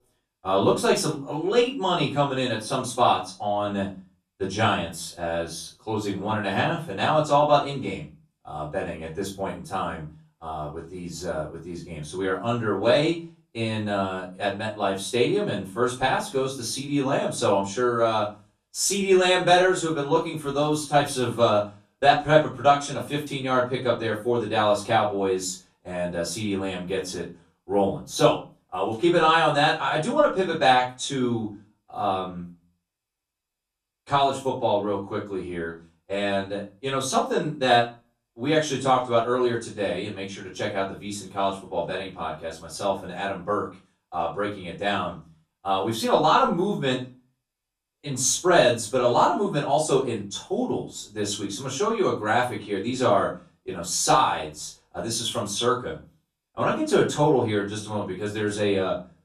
uh, looks like some late money coming in at some spots on. The Giants as closing one and a half, and now it's all about in-game uh, betting at this point in time uh, with these uh, with these games. So we are underway in uh, at MetLife Stadium, and first pass goes to CD Lamb. So I'm sure uh, CD Lamb betters who have been looking for those types of uh, that type of production, a 15-yard pickup there for the Dallas Cowboys, and uh, CD Lamb gets it rolling. So uh, we'll keep an eye on that. I do want to pivot back to. Um, college football real quickly here and you know something that we actually talked about earlier today and make sure to check out the vison college football betting podcast myself and adam burke uh, breaking it down uh, we've seen a lot of movement in spreads but a lot of movement also in totals this week so i'm going to show you a graphic here these are you know sides uh, this is from circa i want to get to a total here in just a moment because there's a uh,